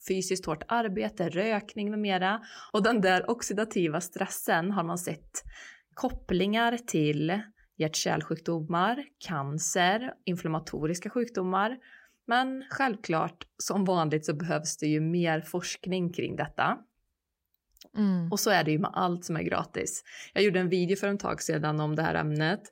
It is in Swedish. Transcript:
fysiskt hårt arbete, rökning med mera. Och den där oxidativa stressen har man sett kopplingar till hjärtkärlsjukdomar, cancer, inflammatoriska sjukdomar. Men självklart, som vanligt så behövs det ju mer forskning kring detta. Mm. Och så är det ju med allt som är gratis. Jag gjorde en video för en tag sedan om det här ämnet.